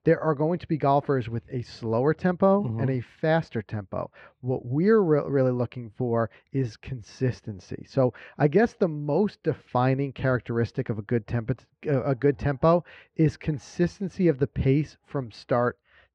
There are going to be golfers with a slower tempo mm-hmm. and a faster tempo. What we're re- really looking for is consistency. So, I guess the most defining characteristic of a good tempo, a good tempo is consistency of the pace from start